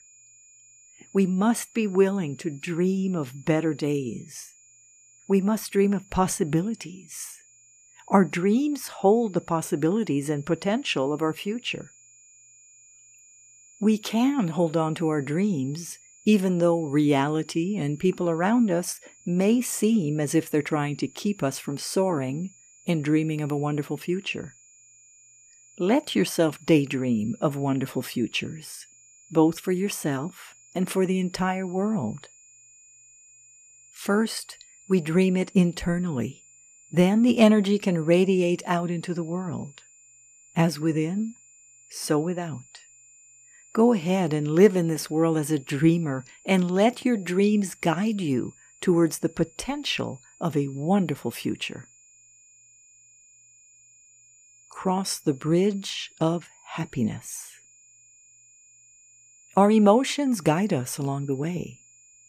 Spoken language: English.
We must be willing to dream of better days. We must dream of possibilities. Our dreams hold the possibilities and potential of our future. We can hold on to our dreams. Even though reality and people around us may seem as if they're trying to keep us from soaring and dreaming of a wonderful future, let yourself daydream of wonderful futures, both for yourself and for the entire world. First, we dream it internally, then the energy can radiate out into the world. As within, so without. Go ahead and live in this world as a dreamer and let your dreams guide you towards the potential of a wonderful future. Cross the Bridge of Happiness. Our emotions guide us along the way,